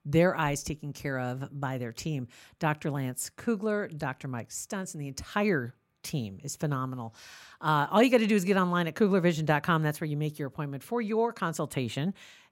their eyes taken care of by their team, Dr. Lance Kugler, Dr. Mike Stunts, and the entire team is phenomenal. Uh, all you got to do is get online at KuglerVision.com. That's where you make your appointment for your consultation.